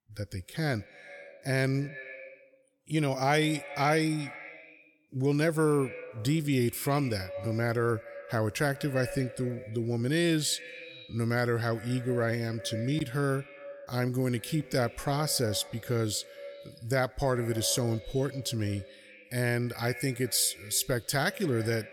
that they can and you know i i will never deviate from that no matter how attractive i think the, the woman is no matter how eager i am to meet her i'm going to keep that process because that part of it is so important to me and I think it's spectacular that,